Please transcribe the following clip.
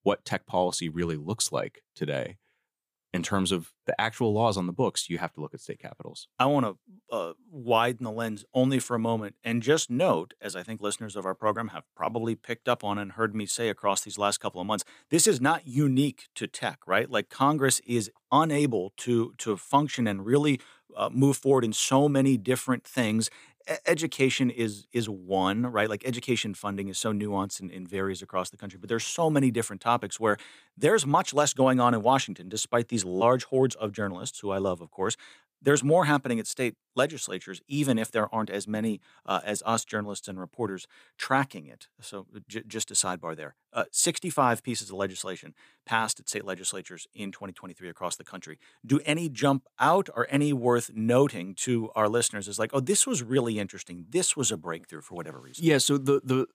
what tech policy really looks like today in terms of the actual laws on the books you have to look at state capitals i want to uh, widen the lens only for a moment and just note as i think listeners of our program have probably picked up on and heard me say across these last couple of months this is not unique to tech right like congress is unable to to function and really uh, move forward in so many different things Education is is one, right? Like education funding is so nuanced and, and varies across the country, but there's so many different topics where there's much less going on in Washington, despite these large hordes of journalists who I love, of course. There's more happening at state legislatures even if there aren't as many uh, as us journalists and reporters tracking it so j- just a sidebar there uh, 65 pieces of legislation passed at state legislatures in 2023 across the country do any jump out or any worth noting to our listeners is like oh this was really interesting this was a breakthrough for whatever reason yeah so the